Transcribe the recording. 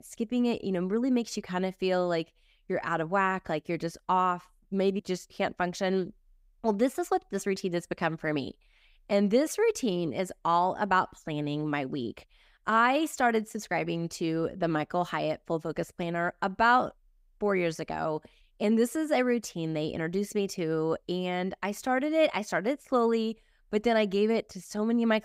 skipping it, you know, really makes you kind of feel like you're out of whack, like you're just off, maybe just can't function. Well, this is what this routine has become for me. And this routine is all about planning my week. I started subscribing to the Michael Hyatt Full Focus Planner about 4 years ago, and this is a routine they introduced me to, and I started it. I started it slowly, but then I gave it to so many of my